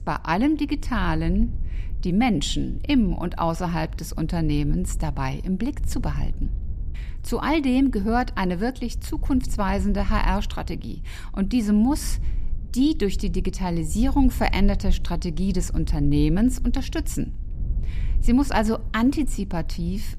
bei allem Digitalen, die Menschen im und außerhalb des Unternehmens dabei im Blick zu behalten? zu all dem gehört eine wirklich zukunftsweisende HR-Strategie und diese muss die durch die Digitalisierung veränderte Strategie des Unternehmens unterstützen. Sie muss also antizipativ